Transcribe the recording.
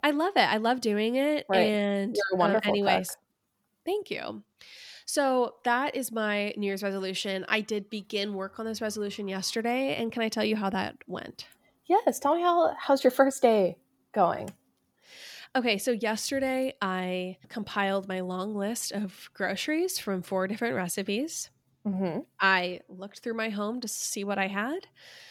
I love it. I love doing it. Right. And And uh, anyways, cook. thank you. So, that is my New Year's resolution. I did begin work on this resolution yesterday. And can I tell you how that went? Yes. Tell me how, how's your first day going? Okay. So, yesterday I compiled my long list of groceries from four different recipes. Mm-hmm. I looked through my home to see what I had.